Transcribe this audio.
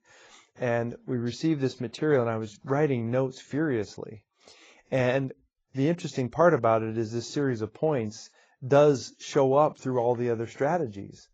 And we received this material, and I was writing notes furiously. And the interesting part about it is this series of points does show up through all the other strategies,